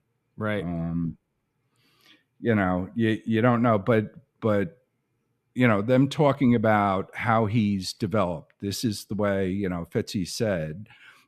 right um you know you you don't know but but you know them talking about how he's developed this is the way you know Fitzie said